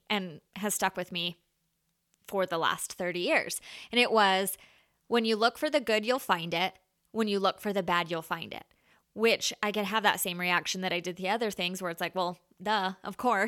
and has stuck with me for the last thirty years, and it was, when you look for the good, you'll find it. When you look for the bad, you'll find it. Which I could have that same reaction that I did the other things, where it's like, well, duh, of